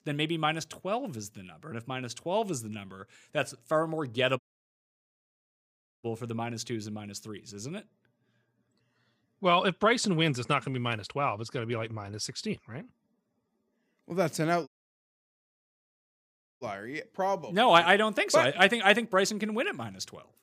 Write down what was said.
then maybe minus twelve is the number. And if minus twelve is the number, that's far more gettable for the minus twos and minus threes, isn't it? Well, if Bryson wins, it's not gonna be minus twelve. It's gonna be like minus sixteen, right? Well, that's an outlier. Yeah, probably. No, I, I don't think so. But- I, I think I think Bryson can win at minus twelve.